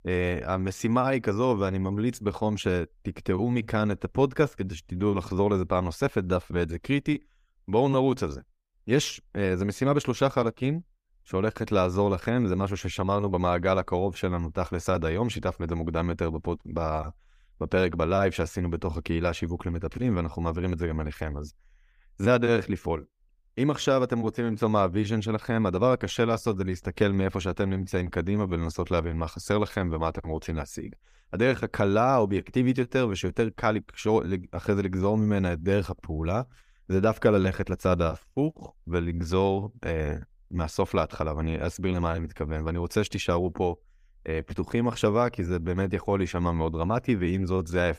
המשימה היא כזו, ואני ממליץ בחום שתקטרו מכאן את הפודקאסט כדי שתדעו לחזור לזה פעם נוספת, דף ואת זה קריטי. בואו נרוץ על זה. יש איזו uh, משימה בשלושה חלקים שהולכת לעזור לכם, זה משהו ששמרנו במעגל הקרוב שלנו תכלס עד היום, שיתפנו את זה מוקדם יותר בפוד... בפרק בלייב שעשינו בתוך הקהילה שיווק למטפלים, ואנחנו מעבירים את זה גם עליכם, אז זה הדרך לפעול. אם עכשיו אתם רוצים למצוא מה מהווישן שלכם, הדבר הקשה לעשות זה להסתכל מאיפה שאתם נמצאים קדימה ולנסות להבין מה חסר לכם ומה אתם רוצים להשיג. הדרך הקלה, האובייקטיבית יותר, ושיותר קל לקשור, אחרי זה לגזור ממנה את דרך הפעולה, זה דווקא ללכת לצד ההפוך ולגזור אה, מהסוף להתחלה, ואני אסביר למה אני מתכוון. ואני רוצה שתישארו פה אה, פיתוחים מחשבה, כי זה באמת יכול להישמע מאוד דרמטי, ועם זאת זה